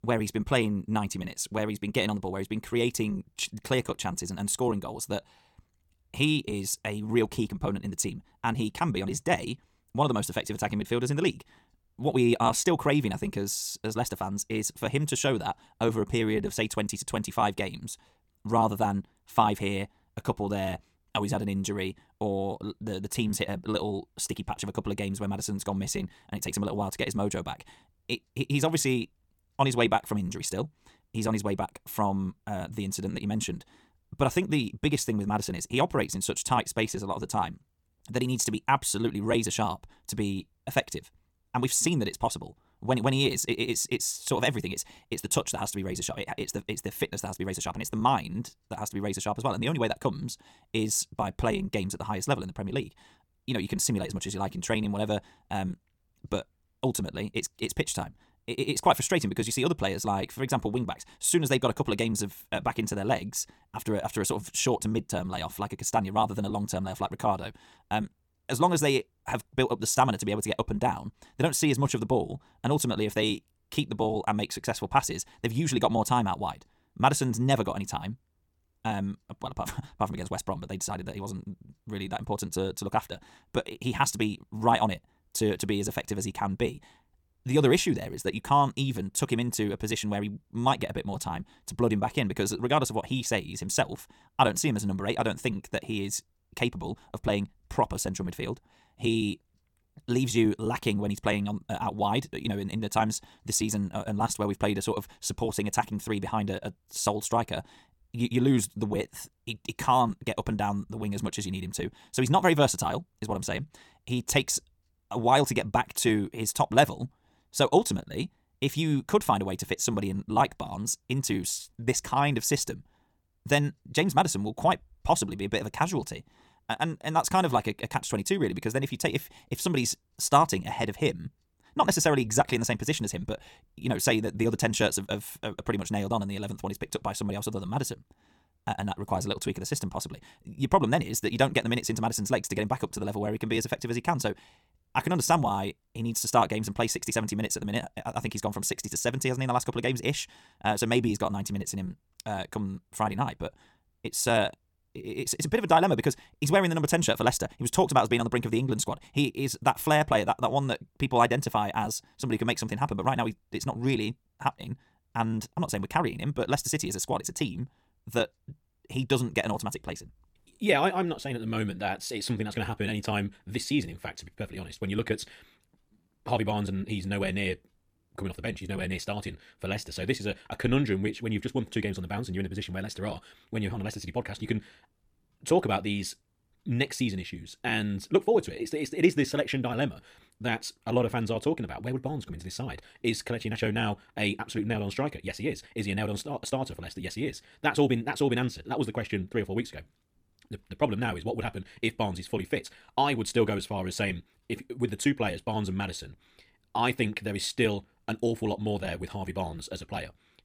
where he's been playing 90 minutes where he's been getting on the ball where he's been creating ch- clear cut chances and, and scoring goals that he is a real key component in the team and he can be on his day one of the most effective attacking midfielders in the league what we are still craving, I think, as as Leicester fans, is for him to show that over a period of say twenty to twenty five games, rather than five here, a couple there, oh he's had an injury, or the the team's hit a little sticky patch of a couple of games where Madison's gone missing and it takes him a little while to get his mojo back. It he, he's obviously on his way back from injury still. He's on his way back from uh, the incident that you mentioned, but I think the biggest thing with Madison is he operates in such tight spaces a lot of the time that he needs to be absolutely razor sharp to be effective, and we've seen that it's possible when when he is. It, it's it's sort of everything. It's it's the touch that has to be razor sharp. It, it's the it's the fitness that has to be razor sharp, and it's the mind. That has to be razor sharp as well, and the only way that comes is by playing games at the highest level in the Premier League. You know, you can simulate as much as you like in training, whatever, um, but ultimately, it's it's pitch time. It, it, it's quite frustrating because you see other players, like for example, wingbacks. Soon as they've got a couple of games of uh, back into their legs after a, after a sort of short to mid term layoff, like a Castagna, rather than a long term layoff, like Ricardo. Um, as long as they have built up the stamina to be able to get up and down, they don't see as much of the ball and ultimately if they keep the ball and make successful passes, they've usually got more time out wide. Madison's never got any time um well apart from, apart from against West Brom, but they decided that he wasn't really that important to, to look after but he has to be right on it. To, to be as effective as he can be. The other issue there is that you can't even tuck him into a position where he might get a bit more time to blood him back in because, regardless of what he says himself, I don't see him as a number eight. I don't think that he is capable of playing proper central midfield. He leaves you lacking when he's playing on uh, out wide. You know, in, in the times. This season and last, where we've played a sort of supporting attacking three behind a, a sole striker, you you lose the width. He he can't get up and down the wing as much as you need him to. So he's not very versatile, is what I'm saying. He takes a while to get back to his top level. So ultimately, if you could find a way to fit somebody in like Barnes into this kind of system then james madison will quite possibly be a bit of a casualty and and that's kind of like a, a catch-22 really because then if you take if if somebody's starting ahead of him not necessarily exactly in the same position as him but you know say that the other 10 shirts of are, are, are pretty much nailed on and the 11th one is picked up by somebody else other than madison and that requires a little tweak of the system possibly your problem then is that you don't get the minutes into madison's legs to get him back up to the level where he can be as effective as he can so i can understand why he needs to start games and play 60 70 minutes at the minute i think he's gone from 60 to 70 hasn't he in the last couple of games ish uh, so maybe he's got 90 minutes in him uh, come friday night but it's uh, it's it's a bit of a dilemma because He's wearing the number 10 shirt for Leicester. He was talked about as being on the brink of the England squad. He is that flair player, that, that one that people identify as somebody who can make something happen. But right now, he, it's not really happening. And I'm not saying we're carrying him, but Leicester City is a squad, it's a team that he doesn't get an automatic place in. Yeah, I, I'm not saying at the moment that it's something that's going to happen any time this season, in fact, to be perfectly honest. When you look at. Harvey Barnes, and he's nowhere near coming off the bench. He's nowhere near starting for Leicester. So, this is a, a conundrum which, when you've just won two games on the bounce and you're in a position where Leicester are, when you're on a Leicester City podcast, you can talk about these next season issues and look forward to it. It's, it's, it is it's this selection dilemma that a lot of fans are talking about. Where would Barnes come into this side? Is Kalechi Nacho now a absolute nailed on striker yes he is is he a nailed on star- starter for leicester yes he is that's all been that's all been answered that was the question three or four weeks ago the, the problem now is what would happen if barnes is fully fit i would still go as far as saying if with the two players barnes and madison i think there is still an awful lot more there with harvey barnes as a player